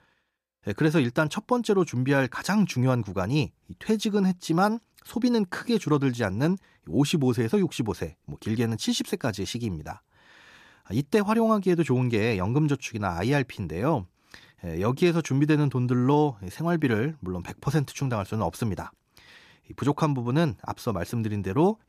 그래서 일단 첫 번째로 준비할 가장 중요한 구간이 퇴직은 했지만 소비는 크게 줄어들지 않는 55세에서 65세, 길게는 70세까지의 시기입니다. 이때 활용하기에도 좋은 게 연금저축이나 IRP인데요. 여기에서 준비되는 돈들로 생활비를 물론 100% 충당할 수는 없습니다. 부족한 부분은 앞서 말씀드린 대로